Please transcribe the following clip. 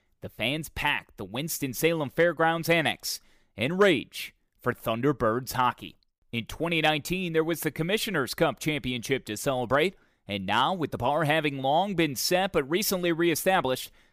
the fans packed the Winston-Salem Fairgrounds Annex and rage for Thunderbirds hockey. In 2019, there was the Commissioner's Cup championship to celebrate, and now with the bar having long been set but recently reestablished,